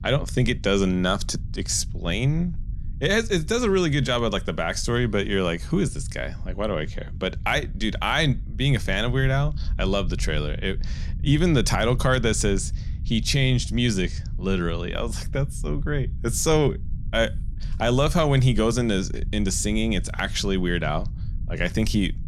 I don't think it does enough to explain. It has, it does a really good job of, like the backstory, but you're like, who is this guy? Like, why do I care? But I, dude, I being a fan of Weird Al, I love the trailer. It, even the title card that says he changed music literally. I was like, that's so great. It's so I I love how when he goes into into singing, it's actually Weird Al. Like, I think he